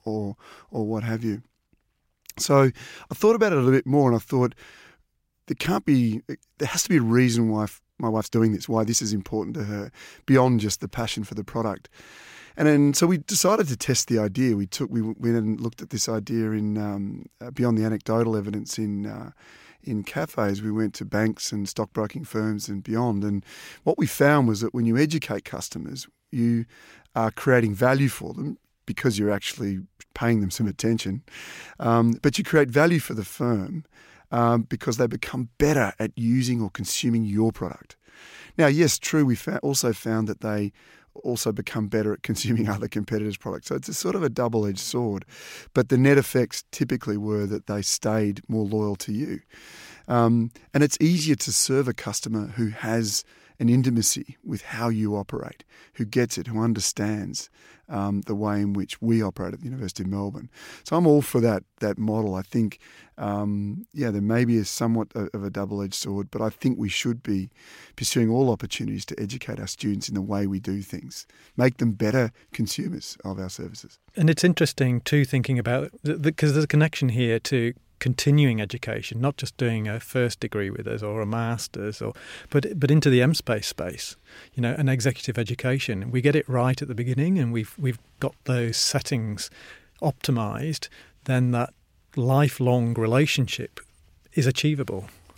or or what have you. So I thought about it a little bit more, and I thought there can't be there has to be a reason why my wife's doing this. Why this is important to her beyond just the passion for the product. And then, so we decided to test the idea. We went we and looked at this idea in, um, beyond the anecdotal evidence in, uh, in cafes. We went to banks and stockbroking firms and beyond. And what we found was that when you educate customers, you are creating value for them because you're actually paying them some attention. Um, but you create value for the firm um, because they become better at using or consuming your product. Now, yes, true, we found, also found that they also become better at consuming other competitors' products. So it's a sort of a double edged sword. But the net effects typically were that they stayed more loyal to you. Um, and it's easier to serve a customer who has. An intimacy with how you operate. Who gets it? Who understands um, the way in which we operate at the University of Melbourne? So I'm all for that that model. I think, um, yeah, there may be a somewhat of a double edged sword, but I think we should be pursuing all opportunities to educate our students in the way we do things, make them better consumers of our services. And it's interesting too, thinking about because th- th- there's a connection here to Continuing education, not just doing a first degree with us or a master's, or but but into the M space space, you know, an executive education. We get it right at the beginning, and we've we've got those settings optimized. Then that lifelong relationship is achievable.